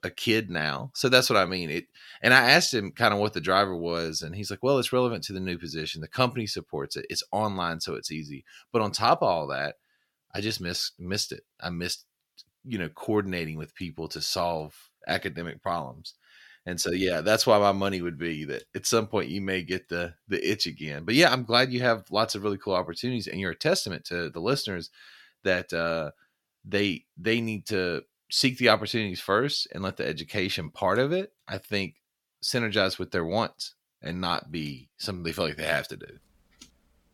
a kid now. So that's what I mean. It and I asked him kind of what the driver was and he's like, "Well, it's relevant to the new position. The company supports it. It's online so it's easy." But on top of all that, I just missed missed it. I missed, you know, coordinating with people to solve academic problems. And so yeah, that's why my money would be that. At some point you may get the the itch again. But yeah, I'm glad you have lots of really cool opportunities and you're a testament to the listeners that uh they they need to Seek the opportunities first and let the education part of it, I think, synergize with their wants and not be something they feel like they have to do.